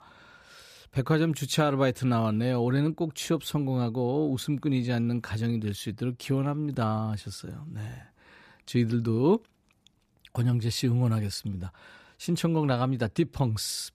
백화점 주차 아르바이트 나왔네요. 올해는 꼭 취업 성공하고 웃음 끊이지 않는 가정이 될수 있도록 기원합니다. 하셨어요. 네. 저희들도 권영재 씨 응원하겠습니다. 신청곡 나갑니다. 디펑스,